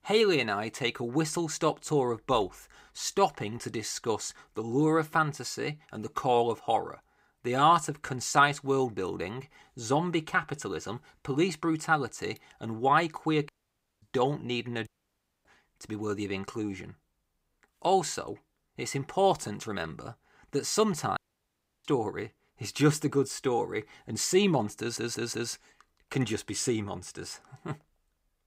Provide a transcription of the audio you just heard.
Haley and I take a whistle stop tour of both, stopping to discuss the lure of fantasy and the call of horror, the art of concise world building, zombie capitalism, police brutality, and why queer characters don't need an agenda to be worthy of inclusion. Also, it's important to remember that sometimes story it's just a good story, and sea monsters can just be sea monsters.